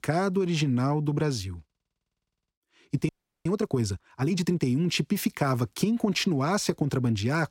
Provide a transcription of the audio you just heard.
original do Brasil. E tem outra coisa. A Lei de 31 tipificava quem continuasse a contrabandear